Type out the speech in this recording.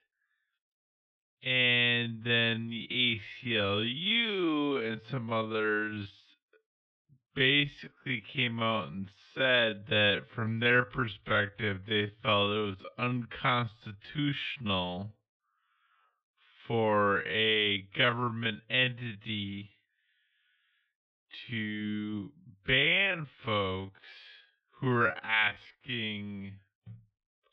And then the ACLU and some others basically came out and said that, from their perspective, they felt it was unconstitutional for a government entity. To ban folks who are asking